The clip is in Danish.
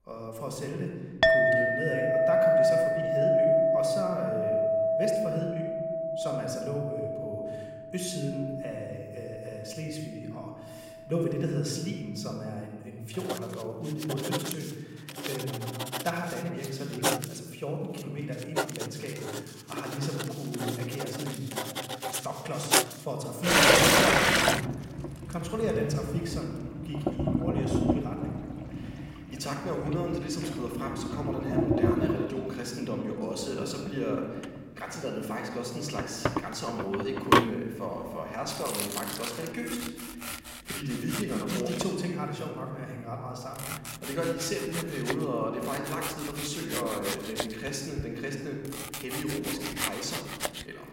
og for at sælge det, kunne drive ned nedad, og der kom de så forbi Hedeby, og så øh, vest for Hedeby, som altså lå øh, på østsiden af, øh, af Slesvig, og lå ved det, der hedder Slien, som er en, en fjord, der går ud imod Østersøen. Øhm, der har virket så ligget, altså 14 kilometer ind i landskabet, og har ligesom kunne agere som en, en stopklods for trafikken, eller i hvert fald gjort, at man kunne kontrollere den trafik, som gik i nordlig og sydlig retning. I takt med århundrederne, det ligesom skrider frem, så kommer den her moderne religion, kristendom jo også, og så bliver grænselandet faktisk også en slags grænseområde, ikke kun for, for herskere, men faktisk også religiøst, fordi det er vikinger, der de, bor. De to ting har det sjovt nok med at hænge ret meget sammen, ikke? Og det gør de især i ser den her periode, og det er faktisk lang tid, der forsøger det, det kristne, den kristne hellige romerske kejser, eller